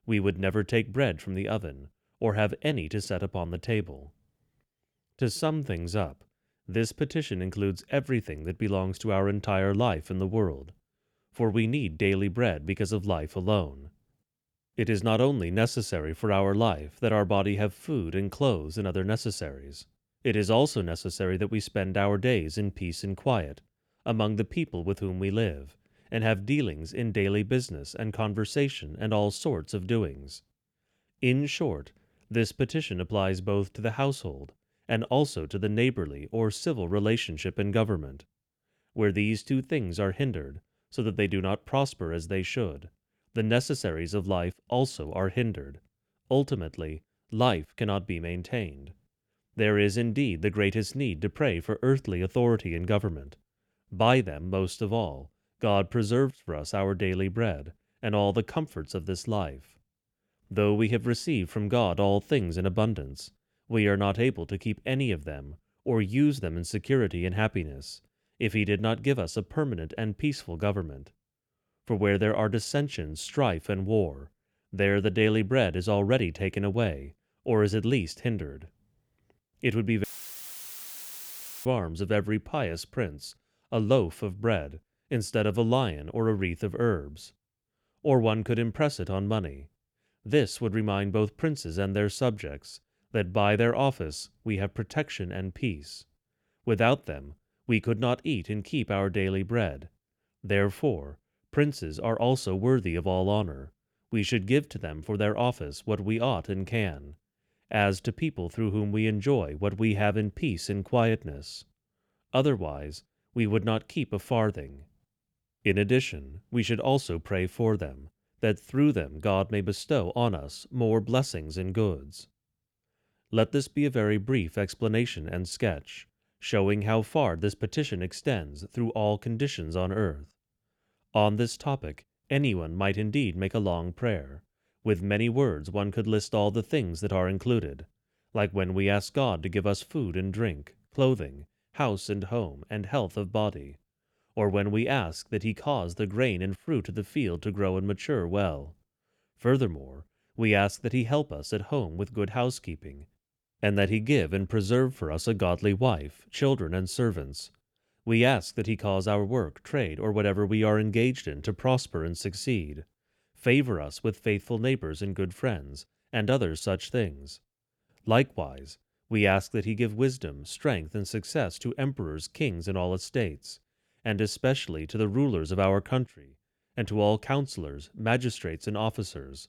we would never take bread from the oven, or have any to set upon the table. To sum things up, this petition includes everything that belongs to our entire life in the world, for we need daily bread because of life alone. It is not only necessary for our life that our body have food and clothes and other necessaries, it is also necessary that we spend our days in peace and quiet, among the people with whom we live, and have dealings in daily business and conversation and all sorts of doings. In short, this petition applies both to the household and also to the neighborly or civil relationship in government. Where these two things are hindered, so that they do not prosper as they should, the necessaries of life also are hindered. Ultimately, life cannot be maintained. There is indeed the greatest need to pray for earthly authority in government. By them, most of all, God preserves for us our daily bread, and all the comforts of this life. Though we have received from God all things in abundance, we are not able to keep any of them, or use them in security and happiness, if He did not give us a permanent and peaceful government. For where there are dissensions, strife, and war, there the daily bread is already taken away, or is at least hindered. It would be very of arms of every pious prince a loaf of bread, Instead of a lion or a wreath of herbs. Or one could impress it on money. This would remind both princes and their subjects that by their office we have protection and peace. Without them we could not eat and keep our daily bread. Therefore, princes are also worthy of all honour. We should give to them for their office what we ought and can, as to people through whom we enjoy what we have in peace and quietness. Otherwise we would not keep a farthing. In addition, we should also pray for them, that through them God may bestow on us more blessings and goods. Let this be a very brief explanation and sketch, showing how far this petition extends through all conditions on earth. On this topic anyone might indeed make a long prayer. With many words one could list all the things that are included, like when we ask God to give us food and drink, clothing, house and home, and health of body. Or when we ask that He cause the grain and fruit of the field to grow and mature well. Furthermore, we ask that He help us at home with good housekeeping, and that He give and preserve for us a godly wife, children, and servants. We ask that He cause our work, trade, or whatever we are engaged in to prosper and succeed, favour us with faithful neighbours and good friends, and other such things. Likewise, we ask that He give wisdom, strength, and success to emperors, kings, and all estates. And especially to the rulers of our country, and to all councillors, magistrates, and officers,